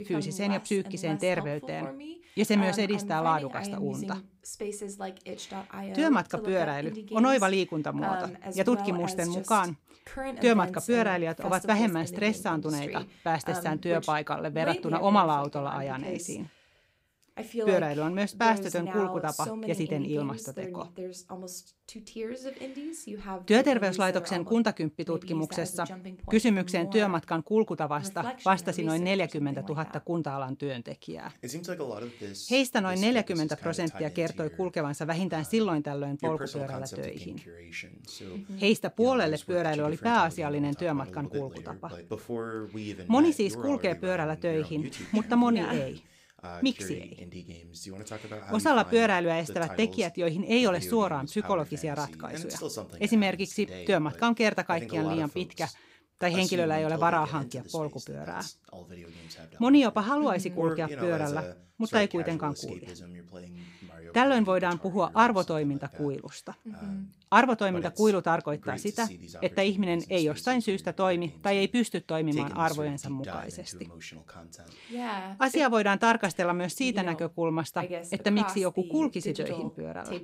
fyysiseen ja psyykkiseen terveyteen, ja se myös edistää laadukasta unta. Työmatkapyöräily on oiva liikuntamuoto, ja tutkimusten mukaan työmatkapyöräilijät ovat vähemmän stressaantuneita päästessään työpaikalle verrattuna omalla autolla ajaneisiin. Pyöräily on myös päästötön kulkutapa ja siten ilmastoteko. Työterveyslaitoksen kuntakymppitutkimuksessa Kysymykseen työmatkan kulkutavasta vastasi noin 40 000 kuntaalan työntekijää. Heistä noin 40 prosenttia kertoi kulkevansa vähintään silloin tällöin polkupyörällä töihin. Heistä puolelle pyöräily oli pääasiallinen työmatkan kulkutapa. Moni siis kulkee pyörällä töihin, mutta moni ei. Miksi ei? Osalla pyöräilyä estävät tekijät, joihin ei ole suoraan psykologisia ratkaisuja. Esimerkiksi työmatka on kertakaikkiaan liian pitkä tai henkilöllä ei ole varaa hankkia polkupyörää. Moni jopa haluaisi kulkea pyörällä, mutta ei kuitenkaan kulje. Tällöin voidaan puhua arvotoimintakuilusta. Arvotoimintakuilu tarkoittaa sitä, että ihminen ei jostain syystä toimi tai ei pysty toimimaan arvojensa mukaisesti. Asia voidaan tarkastella myös siitä näkökulmasta, että miksi joku kulkisi töihin pyörällä?